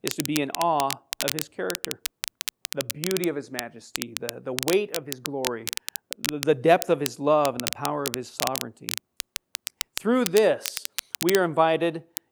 is to be in awe of his character the beauty of his majesty the, the weight of his glory the, the depth of his love and the power of his sovereignty through this we are invited